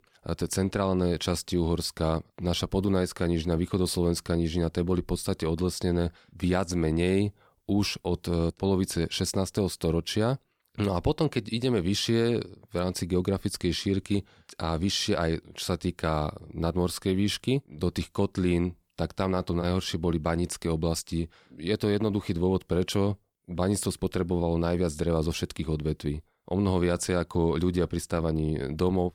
A te centrálne časti Uhorska, naša podunajská nížina, východoslovenská nížina, tie boli v podstate odlesnené viac menej už od polovice 16. storočia. No a potom, keď ideme vyššie v rámci geografickej šírky a vyššie aj čo sa týka nadmorskej výšky do tých kotlín, tak tam na to najhoršie boli banické oblasti. Je to jednoduchý dôvod, prečo baníctvo spotrebovalo najviac dreva zo všetkých odvetví o mnoho viacej ako ľudia pri stávaní domov,